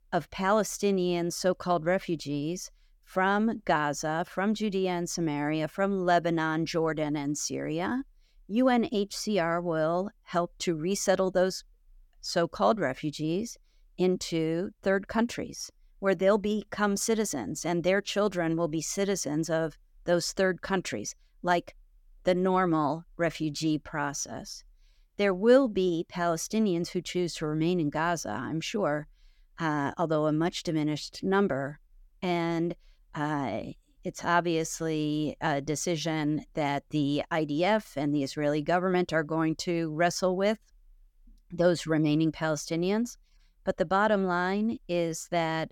of Palestinian so called refugees from Gaza, from Judea and Samaria, from Lebanon, Jordan, and Syria. UNHCR will help to resettle those so called refugees into third countries where they'll become citizens and their children will be citizens of those third countries, like the normal refugee process. There will be Palestinians who choose to remain in Gaza, I'm sure, uh, although a much diminished number. And I uh, it's obviously a decision that the IDF and the Israeli government are going to wrestle with those remaining Palestinians. But the bottom line is that